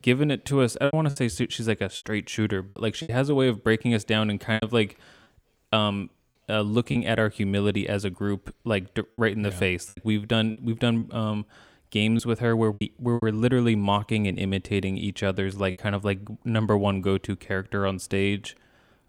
giving it to us. I don't want to say su- she's like a straight shooter, but like she has a way of breaking us down and kind of like, um, uh, looking at our humility as a group like d- right in the yeah. face. Like we've done we've done um games with her where we where we're literally mocking and imitating each other's like kind of like number one go to character on stage.